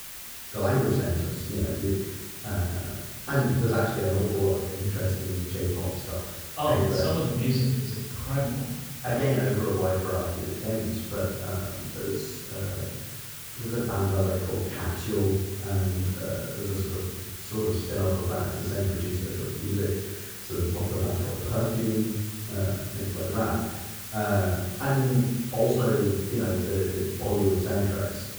the language centers you know you, uh and there's actually an awful lot of interesting J Pop stuff. Oh, out Oh, some of the music is incredible. Again, over a wide variety of things. But uh, there's uh, there's a band I like called Capsule and uh, there's a sort of sort of spin off of that. It's the same producer who does the music. So there's a popular band called Perfume, uh, things like that. Uh and also, you know, the Bollywood soundtracks